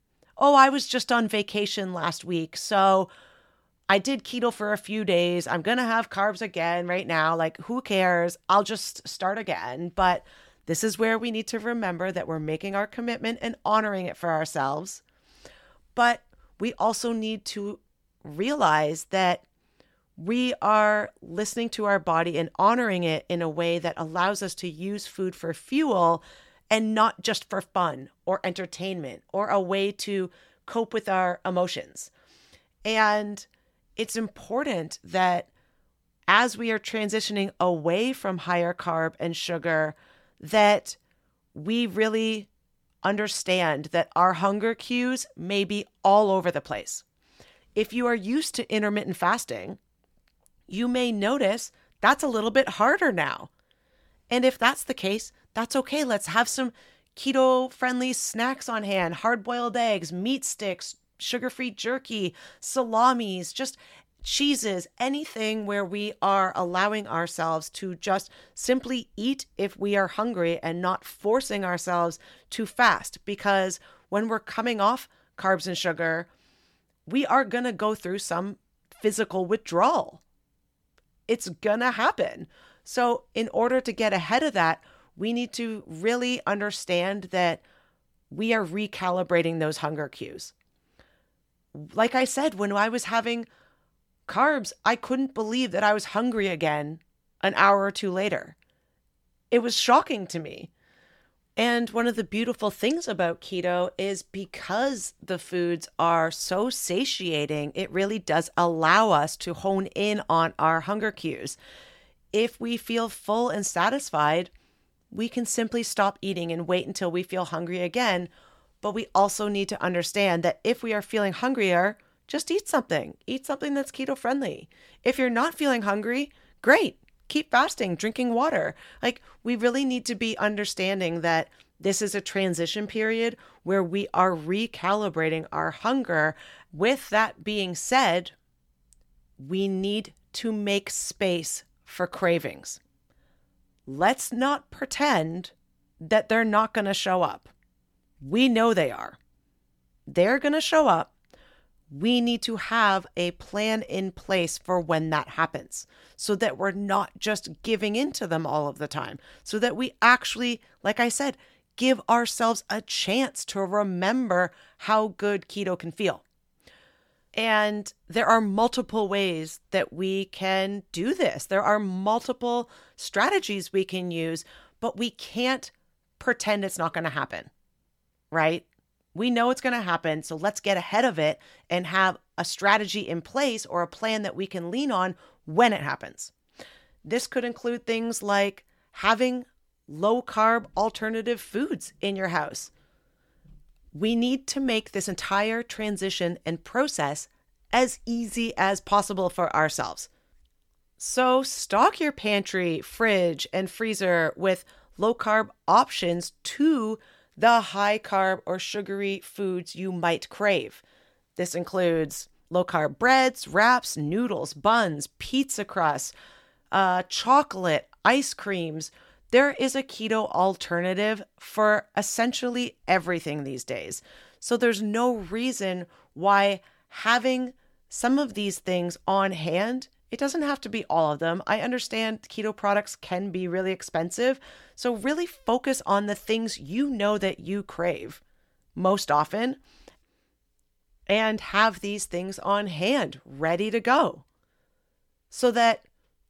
Oh, I was just on vacation last week. So I did keto for a few days. I'm going to have carbs again right now. Like, who cares? I'll just start again. But this is where we need to remember that we're making our commitment and honoring it for ourselves. But we also need to realize that we are listening to our body and honoring it in a way that allows us to use food for fuel and not just for fun or entertainment or a way to cope with our emotions. And it's important that as we are transitioning away from higher carb and sugar that we really understand that our hunger cues may be all over the place. If you are used to intermittent fasting, you may notice that's a little bit harder now. And if that's the case, that's okay. Let's have some keto friendly snacks on hand hard boiled eggs, meat sticks, sugar free jerky, salamis, just cheeses, anything where we are allowing ourselves to just simply eat if we are hungry and not forcing ourselves to fast. Because when we're coming off carbs and sugar, we are going to go through some physical withdrawal. It's going to happen. So, in order to get ahead of that, we need to really understand that we are recalibrating those hunger cues. Like I said, when I was having carbs, I couldn't believe that I was hungry again an hour or two later. It was shocking to me. And one of the beautiful things about keto is because the foods are so satiating, it really does allow us to hone in on our hunger cues. If we feel full and satisfied, we can simply stop eating and wait until we feel hungry again. But we also need to understand that if we are feeling hungrier, just eat something, eat something that's keto friendly. If you're not feeling hungry, great, keep fasting, drinking water. Like we really need to be understanding that this is a transition period where we are recalibrating our hunger. With that being said, we need to make space for cravings. Let's not pretend that they're not going to show up. We know they are. They're going to show up. We need to have a plan in place for when that happens so that we're not just giving into them all of the time, so that we actually, like I said, give ourselves a chance to remember how good keto can feel. And there are multiple ways that we can do this. There are multiple strategies we can use, but we can't pretend it's not gonna happen, right? We know it's gonna happen. So let's get ahead of it and have a strategy in place or a plan that we can lean on when it happens. This could include things like having low carb alternative foods in your house. We need to make this entire transition and process as easy as possible for ourselves. So stock your pantry, fridge, and freezer with low-carb options to the high-carb or sugary foods you might crave. This includes low-carb breads, wraps, noodles, buns, pizza crust, uh, chocolate, ice creams, there is a keto alternative for essentially everything these days. So there's no reason why having some of these things on hand, it doesn't have to be all of them. I understand keto products can be really expensive. So really focus on the things you know that you crave most often and have these things on hand ready to go. So that